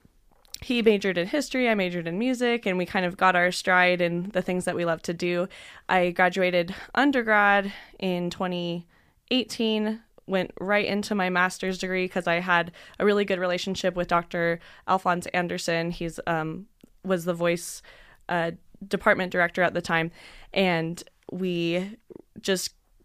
he majored in history, I majored in music, and we kind of got our stride in the things that we love to do. I graduated undergrad in 2018, went right into my master's degree because I had a really good relationship with Dr. Alphonse Anderson. He's um, was the voice uh, department director at the time, and we just.